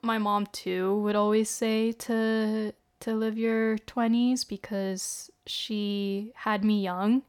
my mom too would always say to to live your 20s because she had me young